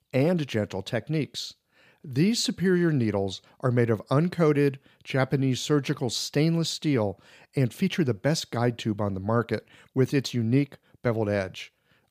and gentle techniques. These superior needles are made of uncoated Japanese surgical stainless steel and feature the best guide tube on the market with its unique beveled edge.